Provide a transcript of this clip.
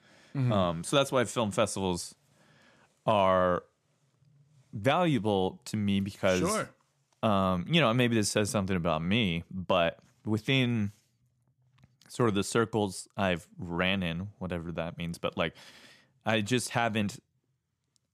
Mm-hmm. Um, so that's why film festivals are valuable to me because, sure. um, you know, maybe this says something about me, but within sort of the circles I've ran in, whatever that means, but like I just haven't